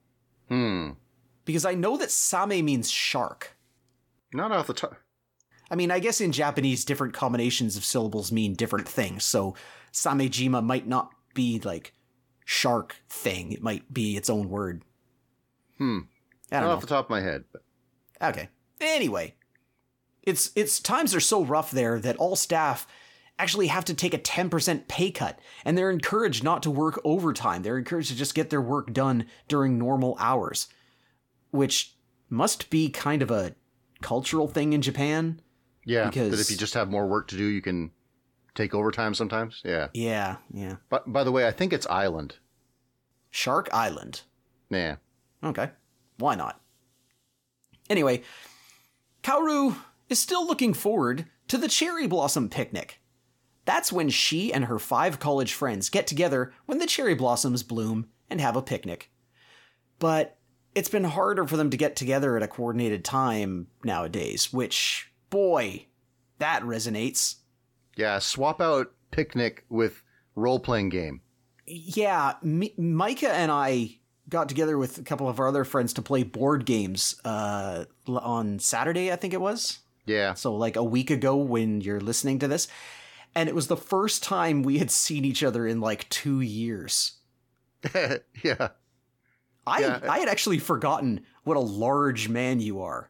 Hmm. Because I know that Same means shark. Not off the top. I mean, I guess in Japanese, different combinations of syllables mean different things. So Samejima might not be like. Shark thing. It might be its own word. Hmm. I don't not off know off the top of my head. But. Okay. Anyway, it's it's times are so rough there that all staff actually have to take a ten percent pay cut, and they're encouraged not to work overtime. They're encouraged to just get their work done during normal hours, which must be kind of a cultural thing in Japan. Yeah. Because but if you just have more work to do, you can. Take over time sometimes? Yeah. Yeah, yeah. But by, by the way, I think it's Island. Shark Island. Yeah. Okay. Why not? Anyway, Kaoru is still looking forward to the cherry blossom picnic. That's when she and her five college friends get together when the cherry blossoms bloom and have a picnic. But it's been harder for them to get together at a coordinated time nowadays, which boy, that resonates yeah swap out picnic with role playing game yeah Me- Micah and I got together with a couple of our other friends to play board games uh, on Saturday I think it was yeah so like a week ago when you're listening to this and it was the first time we had seen each other in like two years yeah i yeah. I had actually forgotten what a large man you are